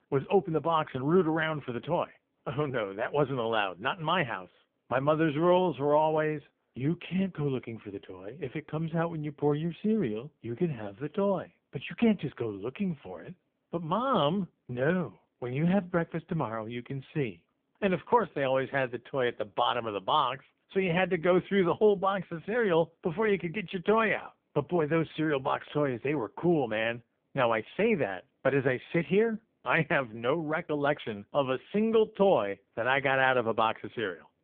was open the box and root around for the toy. Oh no, that wasn't allowed, not in my house. My mother's rules were always. You can't go looking for the toy. If it comes out when you pour your cereal, you can have the toy. But you can't just go looking for it. But mom, no. When you have breakfast tomorrow, you can see. And of course, they always had the toy at the bottom of the box, so you had to go through the whole box of cereal before you could get your toy out. But boy, those cereal box toys, they were cool, man. Now I say that, but as I sit here, I have no recollection of a single toy that I got out of a box of cereal.